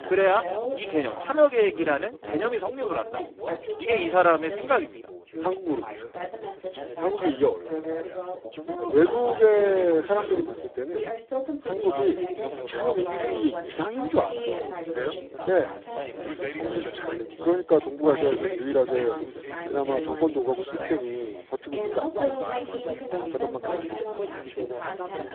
그래야 이 개념 참여계획이라는 개념이 성립을 한다. 이게 이 사람의 생각입니다. 한국으로 보죠. 한국이 이게 어려워요. 외국의 사람들이 봤을 때는 한국이 막 참여민주주의의 이상인 줄 알아요. 아, 그래요? 예. 네. 음. 성질도 잘 내고 그러니까 동북아시아에서 유일하게 그나마 정권도 오가고 시스템이 버티고 있는 거 아니야. 대만만큼은 아니지만.